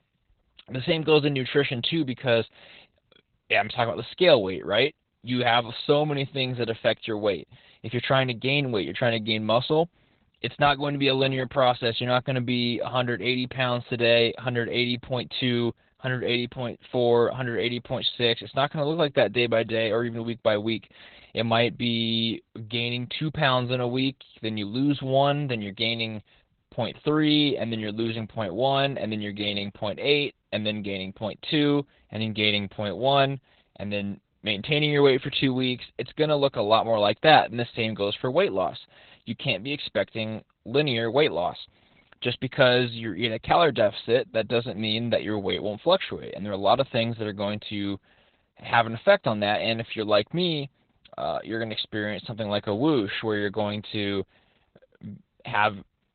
the same goes in nutrition too because yeah, i'm talking about the scale weight right you have so many things that affect your weight if you're trying to gain weight you're trying to gain muscle it's not going to be a linear process you're not going to be 180 pounds today 180.2 180.4, 180.6. It's not going to look like that day by day or even week by week. It might be gaining two pounds in a week, then you lose one, then you're gaining 0.3, and then you're losing 0.1, and then you're gaining 0.8, and then gaining 0.2, and then gaining 0.1, and then maintaining your weight for two weeks. It's going to look a lot more like that. And the same goes for weight loss. You can't be expecting linear weight loss. Just because you're in a calorie deficit, that doesn't mean that your weight won't fluctuate. And there are a lot of things that are going to have an effect on that. And if you're like me, uh, you're going to experience something like a whoosh, where you're going to have